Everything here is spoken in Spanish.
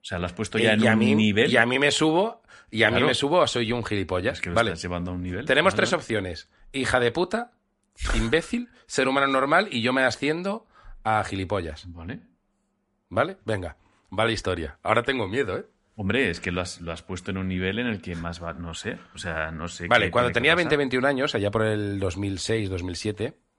O sea, lo has puesto ya y en y un mí, nivel. Y a mí me subo, y a, claro. mí me subo a soy yo un gilipollas. ¿Es que ¿Vale? estás llevando a un nivel. Tenemos ah, tres verdad? opciones: hija de puta, imbécil, ser humano normal, y yo me asciendo a gilipollas. Vale. Vale, venga. Vale, historia. Ahora tengo miedo, ¿eh? Hombre, es que lo has, lo has puesto en un nivel en el que más va, no sé. O sea, no sé. Vale, cuando tenía 20, 21 años, allá por el 2006, 2007,